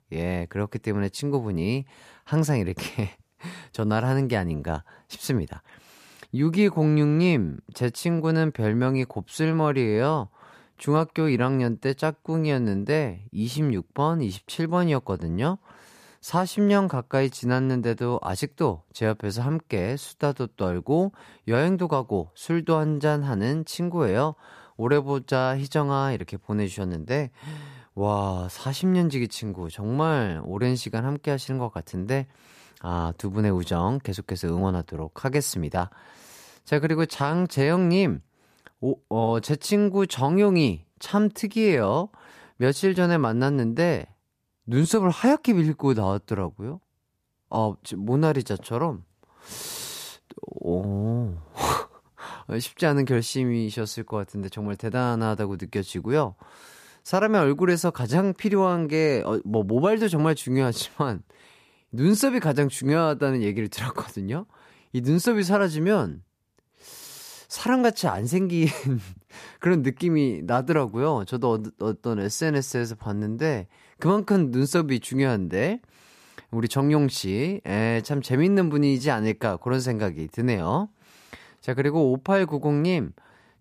예, 그렇기 때문에 친구분이 항상 이렇게 전화를 하는 게 아닌가 싶습니다. 6206님, 제 친구는 별명이 곱슬머리예요 중학교 1학년 때 짝꿍이었는데 26번, 27번이었거든요. 40년 가까이 지났는데도 아직도 제옆에서 함께 수다도 떨고 여행도 가고 술도 한잔 하는 친구예요. 오래 보자 희정아 이렇게 보내주셨는데 와 40년 지기 친구 정말 오랜 시간 함께 하시는 것 같은데 아두 분의 우정 계속해서 응원하도록 하겠습니다. 자 그리고 장재영님. 어제 친구 정용이 참 특이해요. 며칠 전에 만났는데 눈썹을 하얗게 밀고 나왔더라고요. 어, 아, 모나리자처럼. 어, 쉽지 않은 결심이셨을 것 같은데 정말 대단하다고 느껴지고요. 사람의 얼굴에서 가장 필요한 게뭐 어, 모발도 정말 중요하지만 눈썹이 가장 중요하다는 얘기를 들었거든요. 이 눈썹이 사라지면 사람 같이 안 생긴 그런 느낌이 나더라고요. 저도 어떤 SNS에서 봤는데, 그만큼 눈썹이 중요한데, 우리 정용씨, 에참 재밌는 분이지 않을까 그런 생각이 드네요. 자, 그리고 5890님,